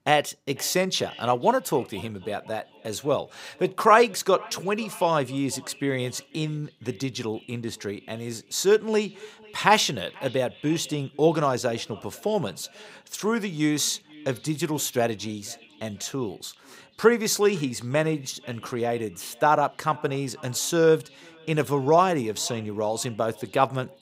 at Accenture. And I want to talk to him about that as well. But Craig's got 25 years' experience in the digital industry and is certainly passionate about boosting organisational performance through the use of digital strategies and tools. Previously, he's managed and created startup companies and served in a variety of senior roles in both the government